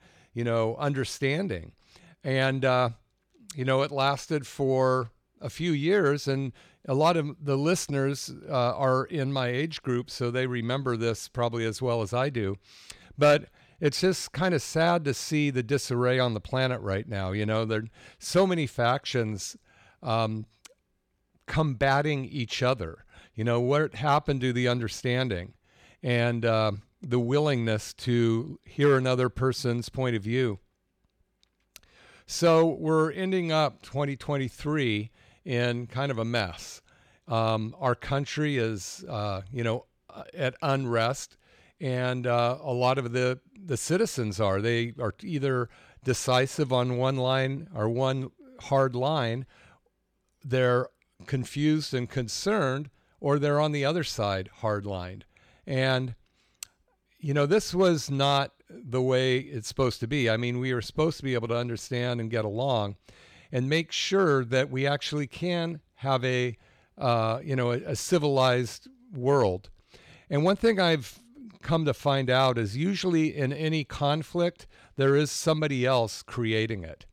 You know, understanding. And, uh, you know, it lasted for a few years. And a lot of the listeners uh, are in my age group. So they remember this probably as well as I do. But it's just kind of sad to see the disarray on the planet right now. You know, there are so many factions um, combating each other. You know, what happened to the understanding? And, uh, the willingness to hear another person's point of view so we're ending up 2023 in kind of a mess um, our country is uh, you know at unrest and uh, a lot of the the citizens are they are either decisive on one line or one hard line they're confused and concerned or they're on the other side hard lined and you know this was not the way it's supposed to be i mean we are supposed to be able to understand and get along and make sure that we actually can have a uh, you know a, a civilized world and one thing i've come to find out is usually in any conflict there is somebody else creating it